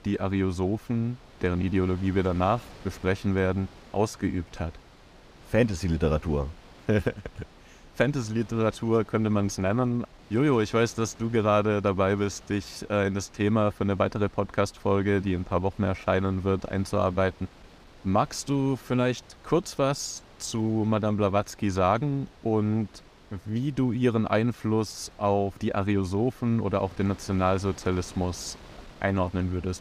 die Ariosophen, deren Ideologie wir danach besprechen werden, ausgeübt hat. Fantasy Literatur. Fantasy Literatur könnte man es nennen. JoJo, ich weiß, dass du gerade dabei bist, dich äh, in das Thema für eine weitere Podcast Folge, die in ein paar Wochen erscheinen wird, einzuarbeiten. Magst du vielleicht kurz was zu Madame Blavatsky sagen und wie du ihren Einfluss auf die Ariosophen oder auch den Nationalsozialismus einordnen